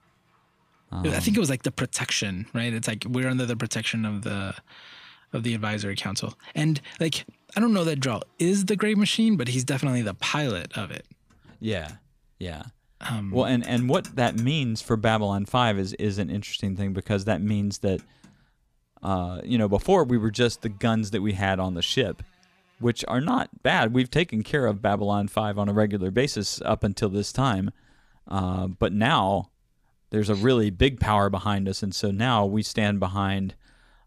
um, i think it was like the protection right it's like we're under the protection of the of the advisory council and like i don't know that draw is the great machine but he's definitely the pilot of it yeah yeah um, well and and what that means for babylon 5 is is an interesting thing because that means that uh, you know before we were just the guns that we had on the ship which are not bad we've taken care of babylon 5 on a regular basis up until this time uh, but now there's a really big power behind us and so now we stand behind